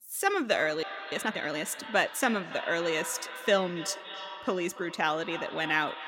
some of the earliest, not the earliest, but some of the earliest filmed Police brutality that went out